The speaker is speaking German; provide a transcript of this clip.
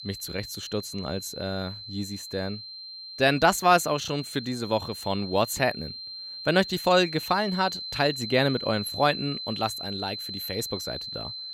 Mich zurechtzustürzen als äh, Yeezy-Stan. Denn das war es auch schon für diese Woche von What's Happening. Wenn euch die Folge gefallen hat, teilt sie gerne mit euren Freunden und lasst ein Like für die Facebook-Seite da.